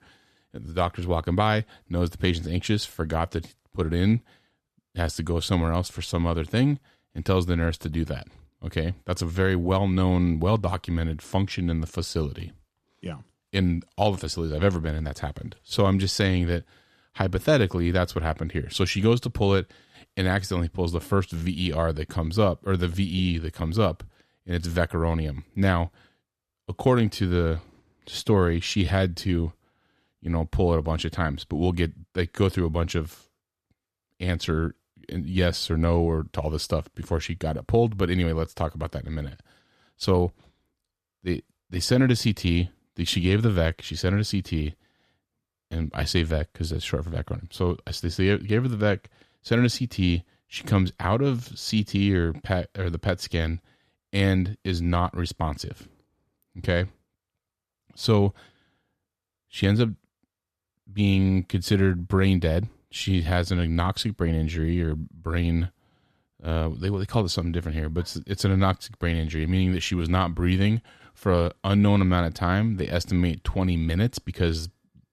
And the doctor's walking by, knows the patient's anxious, forgot to put it in, has to go somewhere else for some other thing, and tells the nurse to do that. Okay. That's a very well known, well documented function in the facility. Yeah. In all the facilities I've ever been in, that's happened. So I'm just saying that hypothetically, that's what happened here, so she goes to pull it, and accidentally pulls the first V-E-R that comes up, or the V-E that comes up, and it's Vecaronium, now, according to the story, she had to, you know, pull it a bunch of times, but we'll get, like, go through a bunch of answer, and yes or no, or to all this stuff before she got it pulled, but anyway, let's talk about that in a minute, so they, they sent her to C.T., they, she gave the Vec, she sent her to C.T., and I say VEC because that's short for VEC running. So I say, So they gave her the VEC, sent her to CT. She comes out of CT or pet, or the PET scan and is not responsive. Okay. So she ends up being considered brain dead. She has an anoxic brain injury or brain. Uh, they, well, they call it something different here, but it's, it's an anoxic brain injury, meaning that she was not breathing for an unknown amount of time. They estimate 20 minutes because.